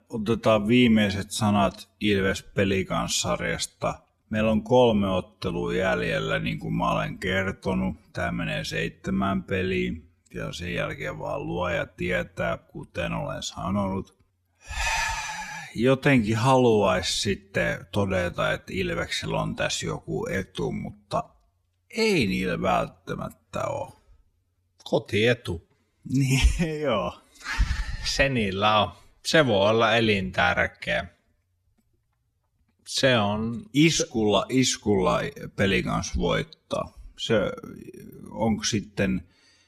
otetaan viimeiset sanat Ilves pelikanssarjasta. Meillä on kolme ottelua jäljellä, niin kuin mä olen kertonut. Tämä menee seitsemään peliin ja sen jälkeen vaan luoja tietää, kuten olen sanonut. Jotenkin haluaisi sitten todeta, että ilveksellä on tässä joku etu, mutta ei niillä välttämättä ole. Kotietu. Niin joo, on. se voi olla elintärkeä, se on... Iskulla, se, iskulla peli kanssa voittaa, se, onko sitten,